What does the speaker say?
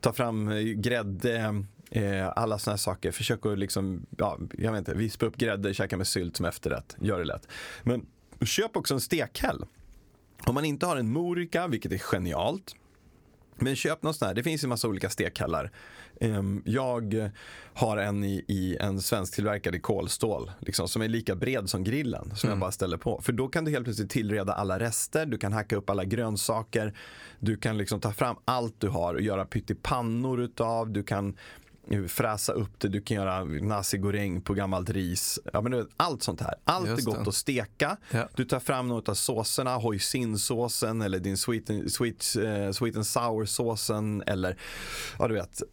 Ta fram grädde, eh, alla sådana här saker. Försök att liksom, ja, jag vet inte, vispa upp grädde och käka med sylt som efterrätt. Gör det lätt. Men köp också en stekhäll. Om man inte har en Morika, vilket är genialt, men köp något. sån här. Det finns en massa olika stekhällar. Jag har en i, i en svensk tillverkad kolstål, liksom, som är lika bred som grillen, som mm. jag bara ställer på. För då kan du helt plötsligt tillreda alla rester, du kan hacka upp alla grönsaker, du kan liksom ta fram allt du har och göra pyttipannor av fräsa upp det, du kan göra nasi goreng på gammalt ris. Ja, men du vet, allt sånt här, allt Just är gott det. att steka. Yeah. Du tar fram något av såserna, såsen eller din sweet, sweet, uh, sweet and sour-såsen eller ja du vet,